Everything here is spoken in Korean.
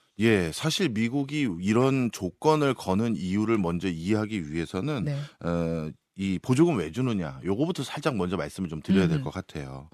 예, 사실 미국이 이런 조건을 거는 이유를 먼저 이해하기 위해서는 네. 어, 이 보조금 왜 주느냐, 요거부터 살짝 먼저 말씀을 좀 드려야 될것 음. 같아요. 어,